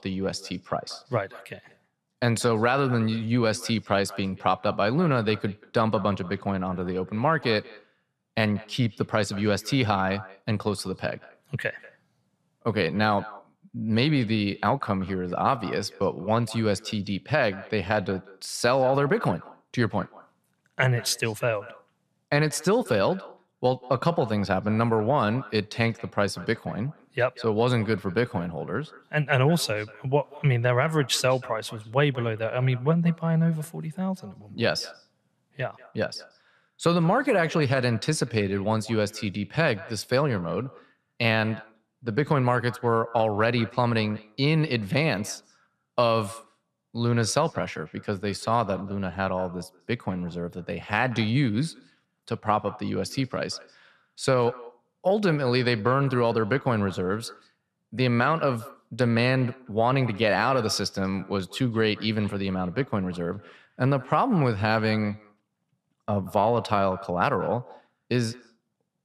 the UST price Right okay And so rather than the UST price being propped up by Luna they could dump a bunch of bitcoin onto the open market and keep the price of UST high and close to the peg Okay Okay now Maybe the outcome here is obvious, but once ustd pegged, they had to sell all their Bitcoin to your point and it still failed and it still failed. well, a couple of things happened. Number one, it tanked the price of Bitcoin, yep, so it wasn't good for bitcoin holders and and also what I mean their average sell price was way below that. I mean weren't they buying over forty thousand at one point? yes, yeah, yes, so the market actually had anticipated once ustd pegged this failure mode and the Bitcoin markets were already plummeting in advance of Luna's sell pressure because they saw that Luna had all this Bitcoin reserve that they had to use to prop up the UST price. So ultimately, they burned through all their Bitcoin reserves. The amount of demand wanting to get out of the system was too great, even for the amount of Bitcoin reserve. And the problem with having a volatile collateral is,